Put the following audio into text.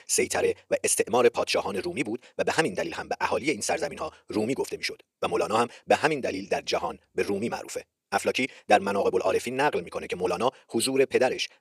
سیتره و استعمار پادشاهان رومی بود و به همین دلیل هم به اهالی این سرزمین ها رومی گفته میشد و مولانا هم به همین دلیل در جهان به رومی معروفه افلاکی در مناقب العارفین نقل میکنه که مولانا حضور پدرش